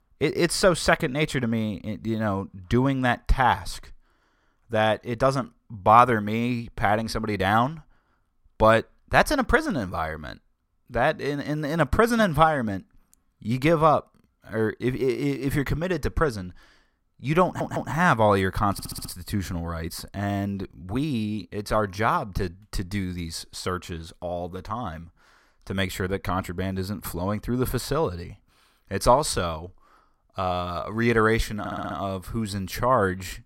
it, it's so second nature to me you know doing that task that it doesn't bother me patting somebody down but that's in a prison environment that in, in, in a prison environment you give up or if, if you're committed to prison you don't have all your constitutional rights and we it's our job to to do these searches all the time to make sure that contraband isn't flowing through the facility, it's also a reiteration of who's in charge